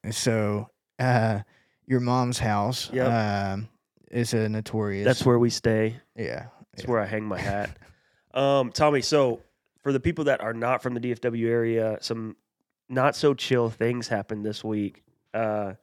So uh, your mom's house yep. uh, is a notorious. That's where we stay. Yeah. That's yeah. where I hang my hat. um, Tommy, so for the people that are not from the DFW area, some not-so-chill things happened this week.